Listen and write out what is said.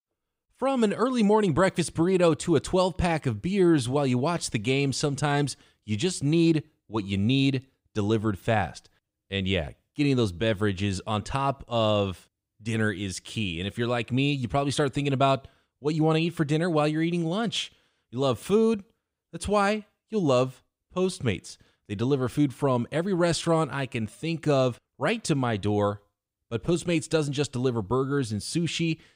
From an early morning breakfast burrito to a 12 pack of beers while you watch the game, sometimes you just need what you need delivered fast. And yeah, getting those beverages on top of dinner is key. And if you're like me, you probably start thinking about what you want to eat for dinner while you're eating lunch. You love food. That's why you'll love Postmates. They deliver food from every restaurant I can think of right to my door. But Postmates doesn't just deliver burgers and sushi.